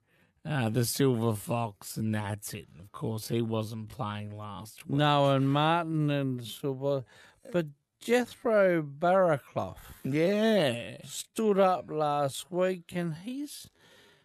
the silver fox and that's it and of course he wasn't playing last week no and martin and the silver but jethro Barraclough yeah stood up last week and his